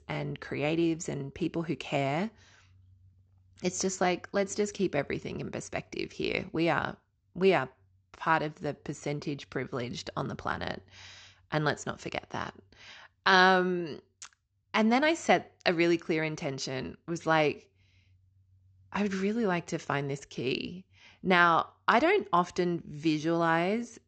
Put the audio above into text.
and creatives and people who care it's just like let's just keep everything in perspective here we are we are part of the percentage privileged on the planet and let's not forget that um, and then i set a really clear intention was like i would really like to find this key now, I don't often visualize